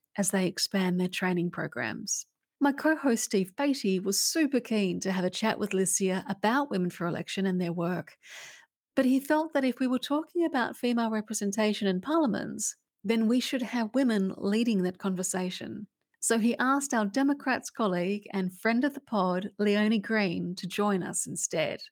as they expand their training programs. My co host Steve Beatty was super keen to have a chat with Lissia about Women for Election and their work, but he felt that if we were talking about female representation in parliaments, then we should have women leading that conversation. So he asked our Democrats colleague and friend of the pod, Leonie Green, to join us instead.